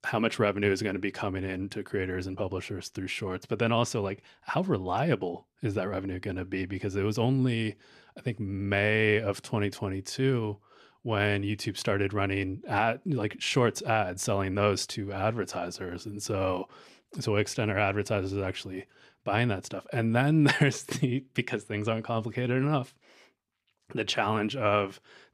how much revenue is going to be coming in to creators and publishers through shorts but then also like how reliable is that revenue going to be because it was only i think may of 2022 when YouTube started running ad, like Shorts ads, selling those to advertisers, and so so Extender advertisers are actually buying that stuff. And then there's the because things aren't complicated enough, the challenge of